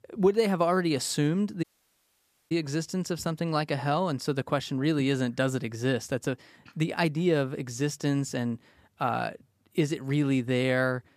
would they have already assumed the existence of something like a hell and so the question really isn't does it exist that's a the idea of existence and uh, is it really there